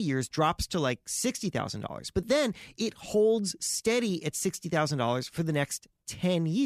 years drops to like $60,000, but then it holds steady at $60,000 for the next 10